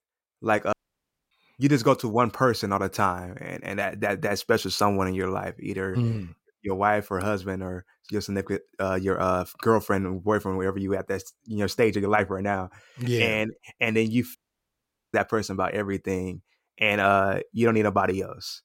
Like, um, you just go to one person all the time, and and that that that special someone in your life, either mm. your wife or husband, or just your uh, your uh girlfriend or boyfriend, wherever you at that you know stage of your life right now. Yeah. and and then you feel that person about everything, and uh you don't need nobody else